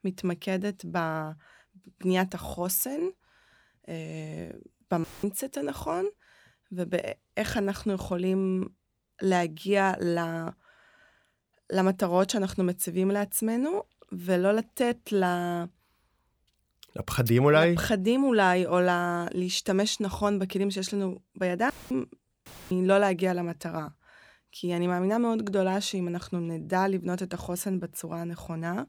מתמקדת בבניית החוסן. אה, במיינדסט הנכון, ובאיך אנחנו יכולים להגיע ל... למטרות שאנחנו מציבים לעצמנו, ולא לתת ל... לפחדים, אולי? לפחדים אולי, או ל... להשתמש נכון בכלים שיש לנו בידיים, מלא להגיע למטרה. כי אני מאמינה מאוד גדולה שאם אנחנו נדע לבנות את החוסן בצורה הנכונה,